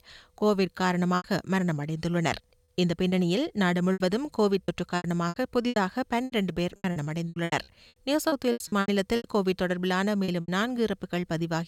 Covid காரணமாக மரணமடைந்துள்ளனர் இந்த பின்னணியில் நாடு முழுவதும் கோவிட் தொற்று காரணமாக புதிதாக பன்னிரண்டு பேர் மரணமடைந்துள்ளனர் நியூ சவுத் வேல்ஸ் மாநிலத்தில் கோவிட் தொடர்பிலான மேலும் நான்கு இறப்புகள்